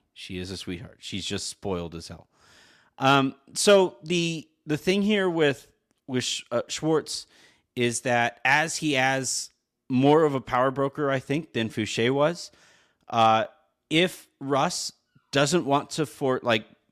She is a sweetheart. She's just spoiled as hell. Um, so the the thing here with with Sch- uh, Schwartz is that as he as more of a power broker I think than Fouche was uh, if Russ doesn't want to for like